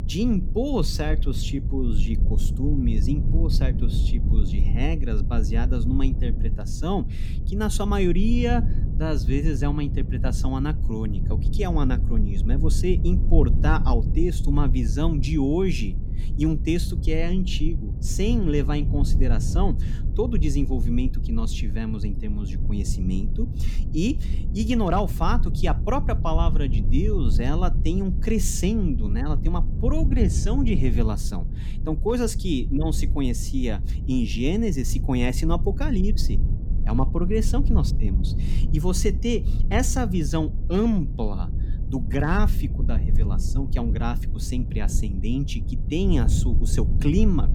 de impor certos tipos de costumes, impor certos tipos de regras baseadas numa interpretação que na sua maioria das vezes é uma interpretação anacrônica. O que, que é um anacronismo? É você importar ao texto uma visão de hoje e um texto que é antigo, sem levar em consideração todo o desenvolvimento que nós tivemos em termos de conhecimento e ignorar o fato que a própria palavra de Deus ela tem um crescendo, né? ela tem uma progressão de revelação. Então, coisas que não se conhecia em Gênesis se conhecem no Apocalipse. É uma progressão que nós temos. E você ter essa visão ampla do gráfico da revelação, que é um gráfico sempre ascendente, que tem a su- o seu